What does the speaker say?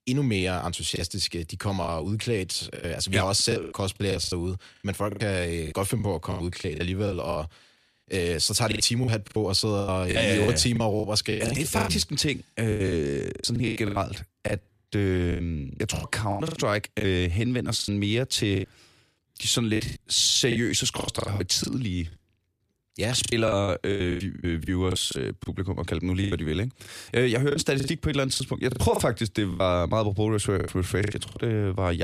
endnu mere entusiastiske, de kommer udklædt, øh, altså vi ja. har også selv cosplayers derude, men folk kan øh, godt finde på at komme udklædt alligevel, og øh, så tager de en hat på, og sidder ja, ja, ja. i timer og råber og skriger. Ja, ikke? Det er faktisk um, en ting, øh, sådan helt generelt, at jeg tror, Counter-Strike øh, henvender sig mere til de sådan lidt seriøse højtidelige, ja, spillere, øh, viewers, øh, publikum, og højtidlige. Ja, spiller- og viewers-publikum. Og kald dem nu lige, hvad de vil. Ikke? Jeg hørte en statistik på et eller andet tidspunkt. Jeg tror faktisk, det var meget på Refresh. Jeg tror, det var